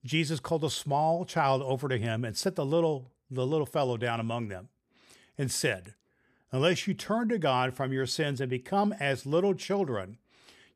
Jesus called a small child over to him and set the little the little fellow down among them and said, Unless you turn to God from your sins and become as little children,